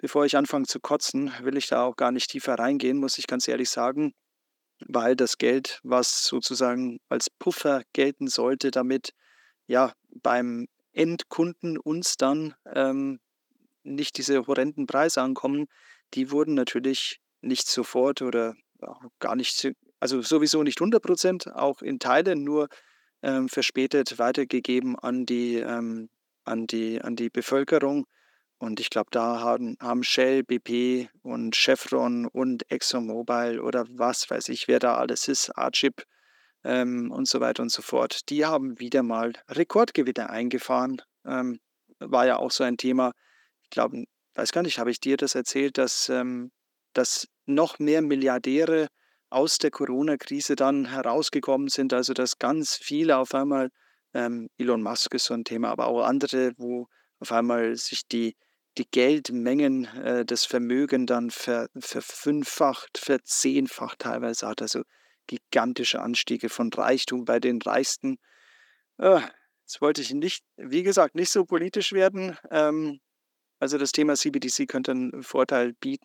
ich anfange zu kotzen, will ich da auch gar nicht tiefer reingehen, muss ich ganz ehrlich sagen, weil das Geld, was sozusagen als Puffer gelten sollte, damit ja, beim Endkunden uns dann ähm, nicht diese horrenden Preise ankommen, die wurden natürlich nicht sofort oder auch gar nicht, also sowieso nicht 100%, auch in Teilen nur ähm, verspätet weitergegeben an die, ähm, an die an die Bevölkerung und ich glaube, da haben, haben Shell, BP und Chevron und ExxonMobil oder was weiß ich, wer da alles ist, Archip ähm, und so weiter und so fort. Die haben wieder mal Rekordgewitter eingefahren. Ähm, war ja auch so ein Thema. Ich glaube, weiß gar nicht, habe ich dir das erzählt, dass, ähm, dass noch mehr Milliardäre aus der Corona-Krise dann herausgekommen sind. Also, dass ganz viele auf einmal, ähm, Elon Musk ist so ein Thema, aber auch andere, wo auf einmal sich die, die Geldmengen, äh, das Vermögen dann verfünffacht, verzehnfacht teilweise hat. Also, Gigantische Anstiege von Reichtum bei den reichsten. Oh, das wollte ich nicht, wie gesagt, nicht so politisch werden. Also das Thema CBDC könnte einen Vorteil